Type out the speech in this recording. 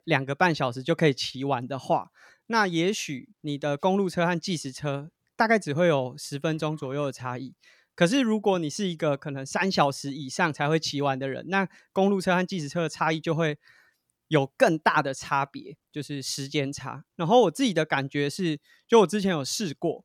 两个半小时就可以骑完的话，那也许你的公路车和计时车大概只会有十分钟左右的差异。可是，如果你是一个可能三小时以上才会骑完的人，那公路车和计时车的差异就会有更大的差别，就是时间差。然后我自己的感觉是，就我之前有试过